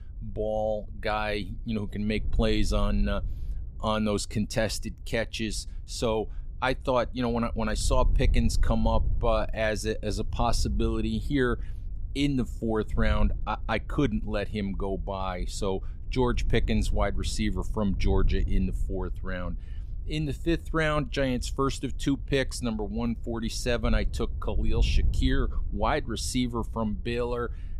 ball guy you know who can make plays on uh, on those contested catches so I thought, you know, when I when I saw Pickens come up uh, as a, as a possibility here in the fourth round, I, I couldn't let him go by. So George Pickens, wide receiver from Georgia, in the fourth round. In the fifth round, Giants first of two picks, number one forty-seven. I took Khalil Shakir, wide receiver from Baylor,